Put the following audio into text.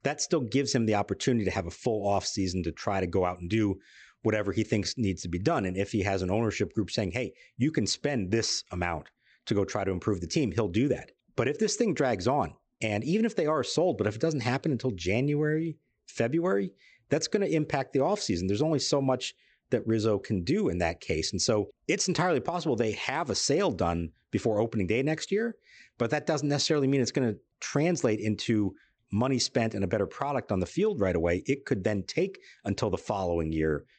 that still gives him the opportunity to have a full off season to try to go out and do whatever he thinks needs to be done and if he has an ownership group saying, "Hey, you can spend this amount to go try to improve the team," he'll do that. But if this thing drags on and even if they are sold, but if it doesn't happen until January, February, that's going to impact the off season. There's only so much That Rizzo can do in that case. And so it's entirely possible they have a sale done before opening day next year, but that doesn't necessarily mean it's gonna translate into money spent and a better product on the field right away. It could then take until the following year